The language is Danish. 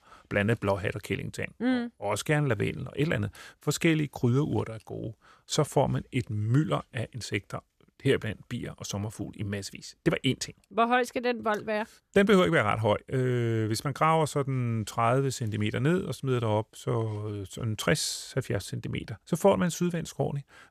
blandt andet blåhat og kellingtang. Mm. Og også gerne lavendel og et eller andet forskellige krydderurter er gode. Så får man et mylder af insekter. Her heriblandt bier og sommerfugl i massevis. Det var en ting. Hvor høj skal den vold være? Den behøver ikke være ret høj. Øh, hvis man graver sådan 30 cm ned og smider derop, op, så sådan 60-70 cm, så får man sydvandskårning.